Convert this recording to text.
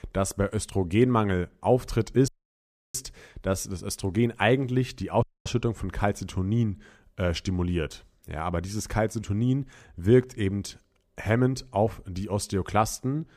das bei Östrogenmangel auftritt, ist... ...dass das Östrogen eigentlich die Ausschüttung von Calcitonin äh, stimuliert. Ja, aber dieses Calcitonin wirkt eben hemmend auf die Osteoklasten...